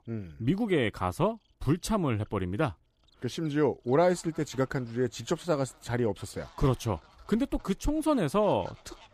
음. 미국에 가서. 불참을 해버립니다. 그 심지어 오라했을 때 지각한 주제에 직접 쏴가 자리에 없었어요. 그렇죠. 근데 또그 총선에서